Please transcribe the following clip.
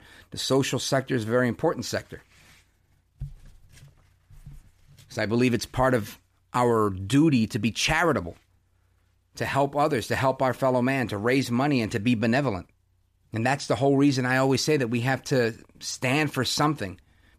the social sector is a very important sector cuz so i believe it's part of our duty to be charitable to help others to help our fellow man to raise money and to be benevolent and that's the whole reason i always say that we have to stand for something